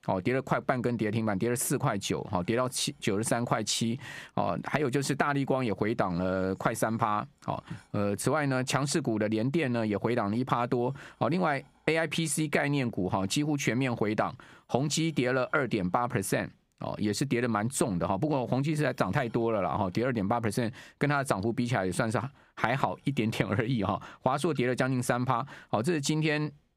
哦，跌了快半根跌停板，跌了四块九，好，跌到七九十三块七，哦，还有就是大力光也回档了快三趴，哦，呃，此外呢，强势股的联电呢也回檔了一趴多，好、哦，另外 A I P C 概念股哈、哦、几乎全面回档，宏基跌了二点八 percent，哦，也是跌的蛮重的哈、哦。不过宏基实在涨太多了了哈、哦，跌二点八 percent，跟它的涨幅比起来也算是。还好一点点而已哈，华硕跌了将近三趴，好，这是今天。